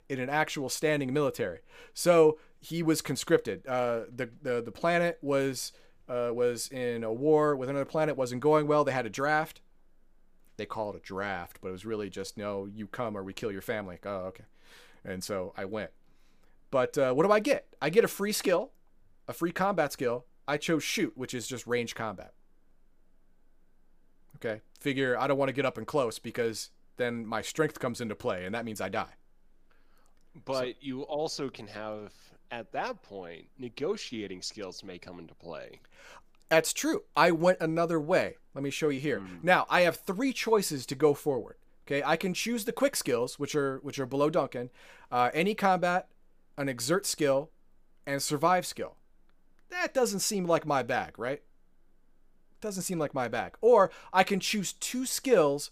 in an actual standing military, so he was conscripted. Uh, the, the The planet was uh, was in a war with another planet, wasn't going well. They had a draft. They call it a draft, but it was really just no, you come or we kill your family. Oh, okay. And so I went. But uh, what do I get? I get a free skill, a free combat skill. I chose shoot, which is just range combat. Okay, figure I don't want to get up and close because then my strength comes into play, and that means I die. But so, you also can have, at that point, negotiating skills may come into play. That's true. I went another way. Let me show you here. Mm. Now I have three choices to go forward. Okay, I can choose the quick skills, which are which are below Duncan, uh, any combat, an exert skill, and survive skill. That doesn't seem like my bag, right? Doesn't seem like my bag. Or I can choose two skills.